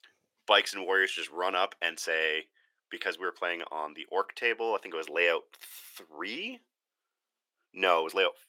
Bikes and warriors just run up and say, because we were playing on the orc table. I think it was layout three. No, it was layout.